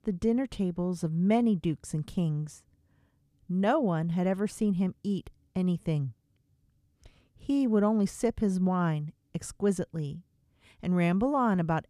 the dinner tables of many dukes and kings. No one had ever seen him eat anything. He would only sip his wine exquisitely and ramble on about